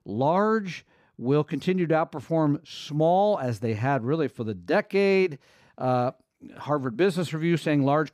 large Will continue to outperform small as they had really for the decade. Uh, Harvard Business Review saying large